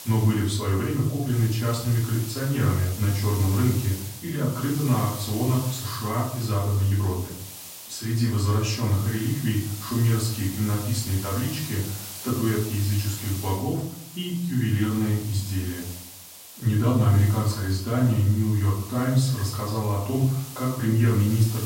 но были в свое время куплены частными коллекционерами на Черном рынке или открыты на акционах в США и Западной Европе. Среди возвращенных реликвий шумерские клинописные таблички, статуэтки языческих богов и ювелирные изделия. Недавно американское издание New York Times рассказало о том, как премьер-министр